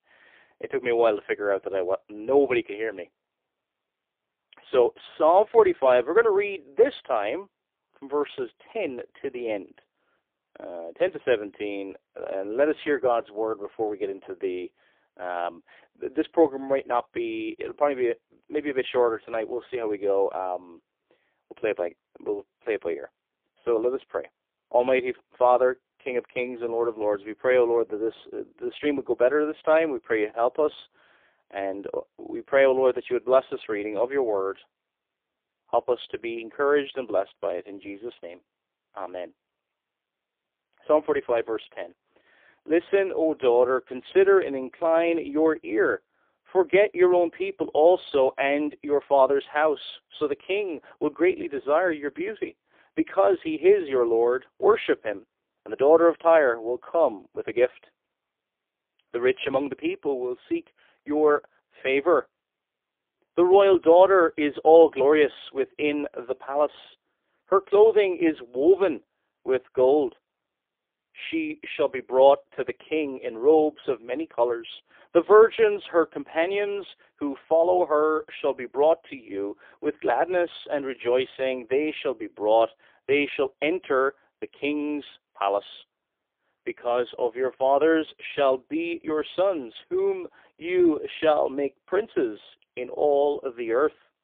it took me a while to figure out that I nobody could hear me. So Psalm forty-five, we're going to read this time from verses ten to the end, uh, ten to seventeen, and let us hear God's word before we get into the. Um, this program might not be. It'll probably be maybe a bit shorter tonight. We'll see how we go. Um, we'll play it by. We'll play it by ear. So let us pray, Almighty Father. King of Kings and Lord of Lords, we pray, O oh Lord, that this uh, the stream would go better this time. We pray, it help us, and we pray, O oh Lord, that you would bless this reading of your Word. Help us to be encouraged and blessed by it. In Jesus' name, Amen. Psalm forty-five, verse ten: Listen, O daughter, consider and incline your ear. Forget your own people also and your father's house, so the king will greatly desire your beauty, because he is your Lord. Worship him. And the daughter of Tyre will come with a gift. The rich among the people will seek your favor. The royal daughter is all glorious within the palace. Her clothing is woven with gold. She shall be brought to the king in robes of many colors. The virgins, her companions who follow her, shall be brought to you. With gladness and rejoicing they shall be brought, they shall enter. The king's palace. Because of your fathers shall be your sons, whom you shall make princes in all of the earth.